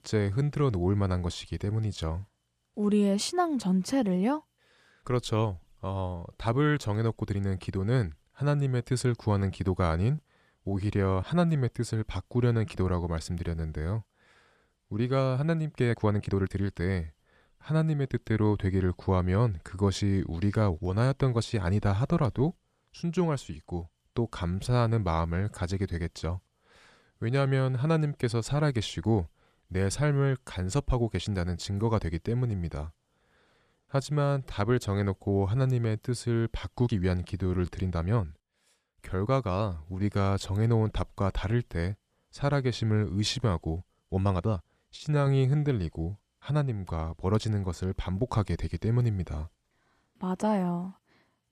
흔들어 놓을 만한 것이기 때문이죠. 우리의 신앙 전체를요? 그렇죠. 어, 답을 정해 놓고 드리는 기도는 하나님의 뜻을 구하는 기도가 아닌 오히려 하나님의 뜻을 바꾸려는 기도라고 말씀드렸는데요. 우리가 하나님께 구하는 기도를 드릴 때 하나님의 뜻대로 되기를 구하면 그것이 우리가 원하였던 것이 아니다 하더라도 순종할 수 있고 또 감사하는 마음을 가지게 되겠죠. 왜냐하면 하나님께서 살아계시고 내 삶을 간섭하고 계신다는 증거가 되기 때문입니다. 하지만 답을 정해놓고 하나님의 뜻을 바꾸기 위한 기도를 드린다면 결과가 우리가 정해놓은 답과 다를 때 살아계심을 의심하고 원망하다 신앙이 흔들리고 하나님과 벌어지는 것을 반복하게 되기 때문입니다. 맞아요.